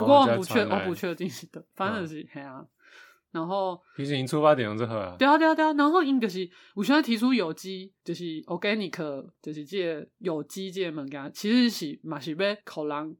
不过我不确，我不确定是的，反正、就是嘿、嗯、啊。然后，毕竟出发点用之后对啊对啊对啊。然后，应该是我现在提出有机，就是 organic，就是这有机这门，它其实是嘛是被考量